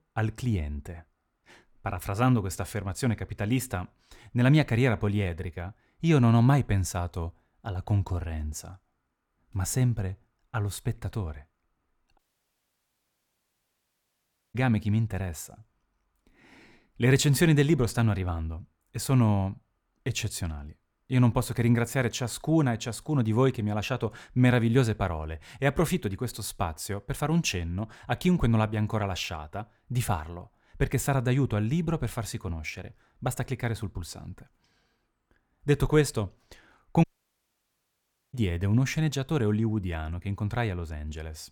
al cliente. Parafrasando questa affermazione capitalista, nella mia carriera poliedrica io non ho mai pensato alla concorrenza, ma sempre allo spettatore, legame che mi interessa. Le recensioni del libro stanno arrivando e sono eccezionali. Io non posso che ringraziare ciascuna e ciascuno di voi che mi ha lasciato meravigliose parole e approfitto di questo spazio per fare un cenno a chiunque non l'abbia ancora lasciata di farlo, perché sarà d'aiuto al libro per farsi conoscere. Basta cliccare sul pulsante. Detto questo, concluderò diede uno sceneggiatore hollywoodiano che incontrai a Los Angeles,